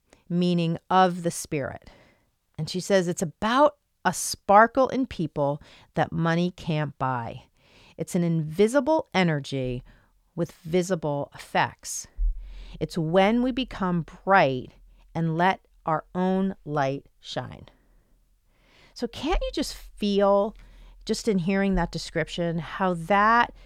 meaning of the spirit. And she says, it's about a sparkle in people that money can't buy. It's an invisible energy with visible effects. It's when we become bright and let our own light shine. So, can't you just feel, just in hearing that description, how that